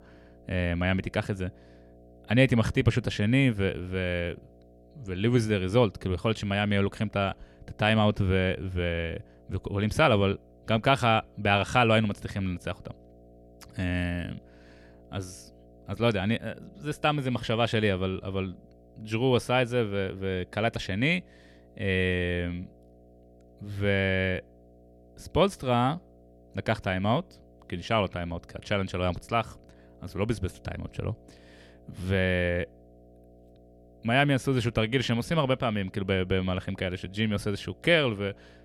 uh, מיאמי תיקח את זה. אני הייתי מחטיא פשוט את השני, ו-leve is the result, כאילו, יכול להיות שמיאמי היו לוקחים את ה... את הטיימאוט ועולים סל, אבל גם ככה, בהערכה, לא היינו מצליחים לנצח אותם. אז, אז... אז לא יודע, אני... אז... זה סתם איזו מחשבה שלי, אבל, אבל... ג'רו עשה את זה ו... וקלט את השני, וספולסטרה לקח טיימאוט, כי נשאר לו טיימאוט, כי הצ'אלנג' שלו היה מוצלח, אז הוא לא בזבז את הטיימאוט שלו. ו... מיאמי עשו איזשהו תרגיל שהם עושים הרבה פעמים, כאילו, במהלכים כאלה, שג'ימי עושה איזשהו קרל,